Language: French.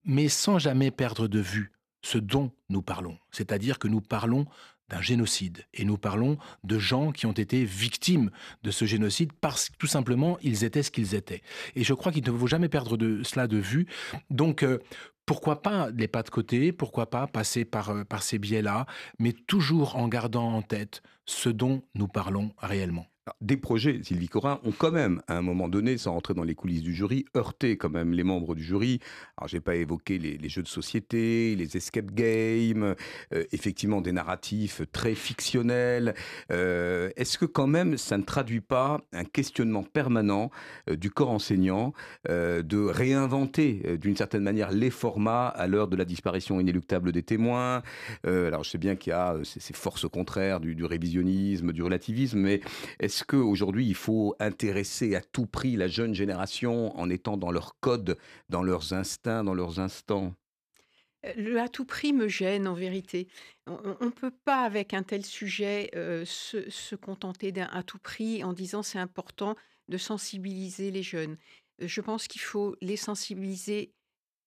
mais sans jamais perdre de vue ce dont nous parlons. C'est-à-dire que nous parlons d'un génocide et nous parlons de gens qui ont été victimes de ce génocide parce que tout simplement ils étaient ce qu'ils étaient. Et je crois qu'il ne faut jamais perdre de cela de vue. Donc, euh, pourquoi pas les pas de côté, pourquoi pas passer par, par ces biais-là, mais toujours en gardant en tête ce dont nous parlons réellement. Alors, des projets, Sylvie corin ont quand même, à un moment donné, sans rentrer dans les coulisses du jury, heurté quand même les membres du jury. Alors, je n'ai pas évoqué les, les jeux de société, les escape games, euh, effectivement des narratifs très fictionnels. Euh, est-ce que, quand même, ça ne traduit pas un questionnement permanent euh, du corps enseignant euh, de réinventer, euh, d'une certaine manière, les formats à l'heure de la disparition inéluctable des témoins euh, Alors, je sais bien qu'il y a euh, ces forces contraires du, du révisionnisme, du relativisme, mais est-ce est-ce qu'aujourd'hui, il faut intéresser à tout prix la jeune génération en étant dans leur code, dans leurs instincts, dans leurs instants Le à tout prix me gêne, en vérité. On ne peut pas, avec un tel sujet, euh, se, se contenter d'un à tout prix en disant que c'est important de sensibiliser les jeunes. Je pense qu'il faut les sensibiliser